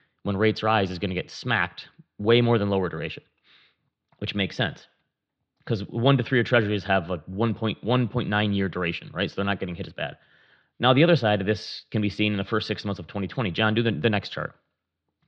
when rates rise is going to get smacked way more than lower duration, which makes sense. Because one to three year treasuries have like 1.9 year duration, right? So they're not getting hit as bad. Now, the other side of this can be seen in the first six months of 2020. John, do the, the next chart.